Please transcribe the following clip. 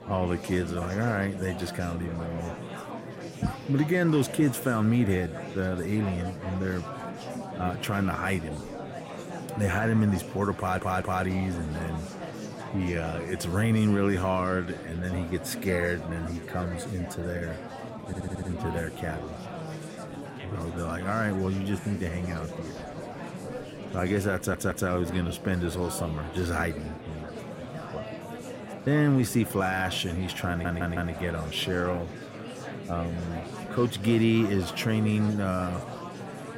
all the kids are like, all right, they just kind of leave him alone. But again, those kids found Meathead, the the alien, and they're uh, trying to hide him. They hide him in these porta potties and then he uh, it's raining really hard and then he gets scared and then he comes into their into their cabin. Oh, they're like, all right, well you just need to hang out here. So I guess that's how he's gonna spend his whole summer just hiding and everything. But then we see Flash and he's trying to get on Cheryl. Um, Coach Giddy is training uh,